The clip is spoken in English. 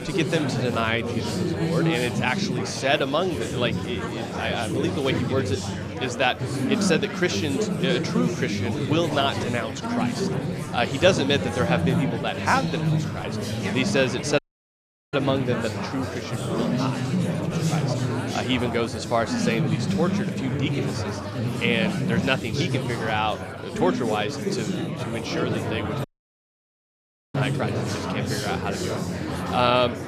to get them to deny jesus is lord and it's actually said among the like it, it, I, I believe the way he words it is that it said that christians a true christian will not denounce christ uh, he does admit that there have been people that have denounced christ but he says it said among them that a true christian will not denounce christ uh, he even goes as far as to saying that he's tortured a few deaconesses and there's nothing he can figure out uh, torture-wise to, to ensure that they would deny christ he just can't figure out how to do it um,